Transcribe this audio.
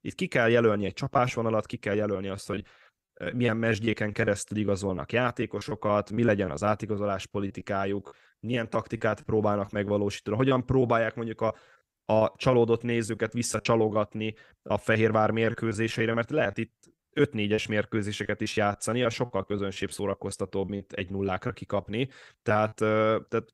itt ki kell jelölni egy csapásvonalat, ki kell jelölni azt, hogy milyen mesgyéken keresztül igazolnak játékosokat, mi legyen az átigazolás politikájuk, milyen taktikát próbálnak megvalósítani, hogyan próbálják mondjuk a, a csalódott nézőket visszacsalogatni a Fehérvár mérkőzéseire, mert lehet itt... 5 4 mérkőzéseket is játszani, a sokkal közönsébb szórakoztatóbb, mint egy nullákra kikapni, tehát, tehát